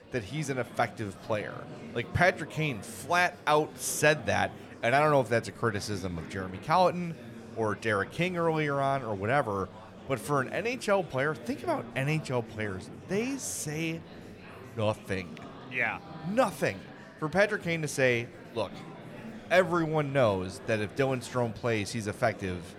that he's an effective player. Like, Patrick Kane flat out said that. And I don't know if that's a criticism of Jeremy Collin or Derek King earlier on or whatever. But for an NHL player, think about NHL players. They say nothing. Yeah. Nothing. For Patrick Kane to say, look, everyone knows that if Dylan Strom plays, he's effective.